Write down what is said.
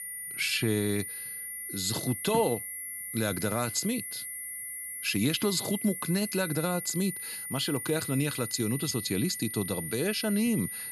ש... זכותו להגדרה עצמית, שיש לו זכות מוקנית להגדרה עצמית, מה שלוקח נניח לציונות הסוציאליסטית עוד הרבה שנים